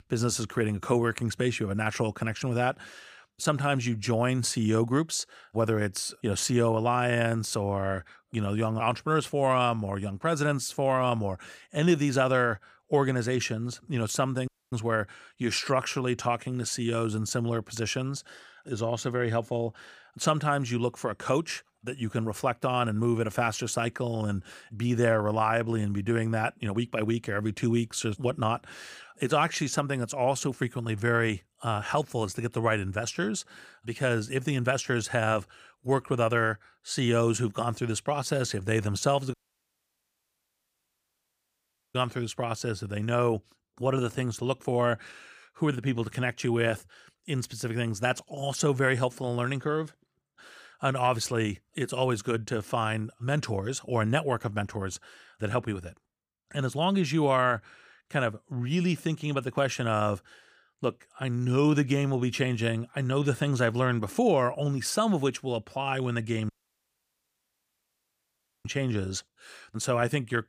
business is creating a co-working space you have a natural connection with that sometimes you join CEO groups whether it's you know CEO alliance or you know young entrepreneurs forum or young presidents forum or any of these other organizations you know some things where you're structurally talking to CEOs in similar positions is also very helpful sometimes you look for a coach that you can reflect on and move at a faster cycle and be there reliably and be doing that, you know, week by week or every two weeks or whatnot. It's actually something that's also frequently very uh, helpful is to get the right investors, because if the investors have worked with other CEOs who've gone through this process, if they themselves have gone through this process, if they know what are the things to look for, who are the people to connect you with in specific things, that's also very helpful in learning curve and obviously it's always good to find mentors or a network of mentors that help you with it and as long as you are kind of really thinking about the question of look i know the game will be changing i know the things i've learned before only some of which will apply when the game changes and so i think your